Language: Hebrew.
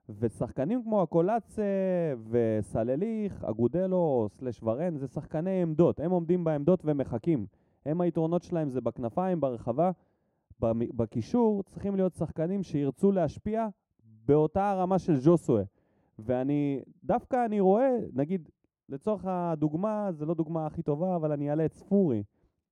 ושחקנים כמו הקולצה וסלליך, אגודלו או סלאש ורן, זה שחקני עמדות, הם עומדים בעמדות ומחכים. הם היתרונות שלהם, זה בכנפיים, ברחבה. בקישור צריכים להיות שחקנים שירצו להשפיע באותה הרמה של ז'וסואה. ואני, דווקא אני רואה, נגיד, לצורך הדוגמה, זו לא דוגמה הכי טובה, אבל אני אעלה את ספורי